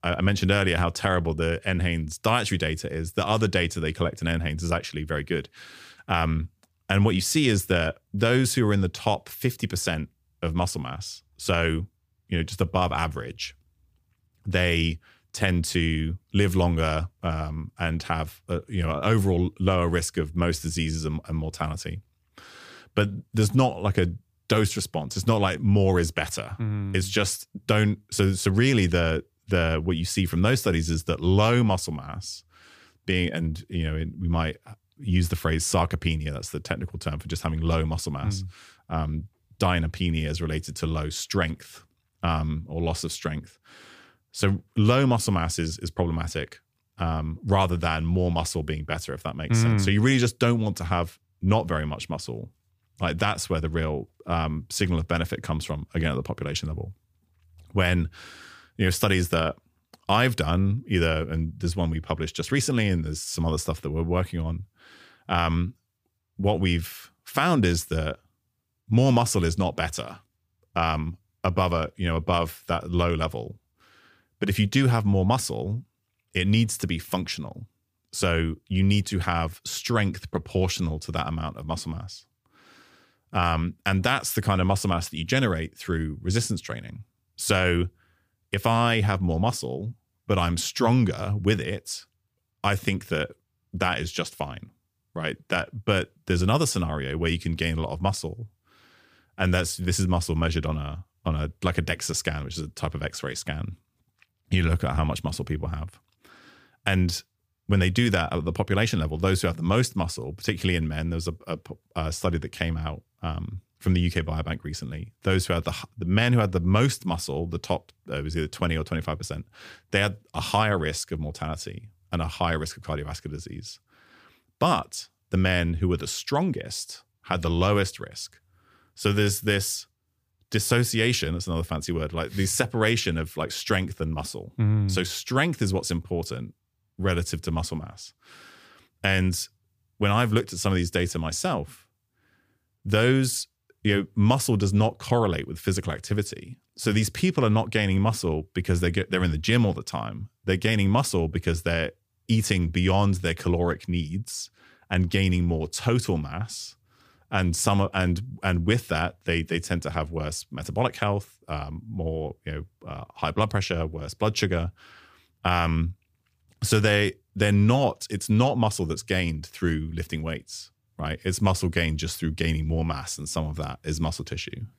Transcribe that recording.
I mentioned earlier how terrible the NHANES dietary data is. The other data they collect in NHANES is actually very good. Um, and what you see is that those who are in the top fifty percent of muscle mass, so you know just above average, they tend to live longer um, and have uh, you know an overall lower risk of most diseases and, and mortality but there's not like a dose response. it's not like more is better. Mm-hmm. it's just don't. so, so really the, the, what you see from those studies is that low muscle mass being and, you know, in, we might use the phrase sarcopenia. that's the technical term for just having low muscle mass. Mm-hmm. Um, dynapenia is related to low strength um, or loss of strength. so low muscle mass is, is problematic um, rather than more muscle being better, if that makes mm-hmm. sense. so you really just don't want to have not very much muscle like that's where the real um, signal of benefit comes from again at the population level when you know studies that i've done either and there's one we published just recently and there's some other stuff that we're working on um, what we've found is that more muscle is not better um, above a you know above that low level but if you do have more muscle it needs to be functional so you need to have strength proportional to that amount of muscle mass um, and that's the kind of muscle mass that you generate through resistance training. So if I have more muscle but I'm stronger with it, I think that that is just fine right that, but there's another scenario where you can gain a lot of muscle and that's this is muscle measured on a on a like a deXA scan, which is a type of x-ray scan. You look at how much muscle people have. And when they do that at the population level, those who have the most muscle, particularly in men, there's a, a, a study that came out, um, from the UK Biobank recently, those who had the the men who had the most muscle, the top it was either twenty or twenty five percent, they had a higher risk of mortality and a higher risk of cardiovascular disease. But the men who were the strongest had the lowest risk. So there's this dissociation. That's another fancy word, like the separation of like strength and muscle. Mm. So strength is what's important relative to muscle mass. And when I've looked at some of these data myself those you know muscle does not correlate with physical activity so these people are not gaining muscle because they get they're in the gym all the time they're gaining muscle because they're eating beyond their caloric needs and gaining more total mass and some and and with that they they tend to have worse metabolic health um, more you know uh, high blood pressure worse blood sugar um so they they're not it's not muscle that's gained through lifting weights Right. It's muscle gain just through gaining more mass, and some of that is muscle tissue.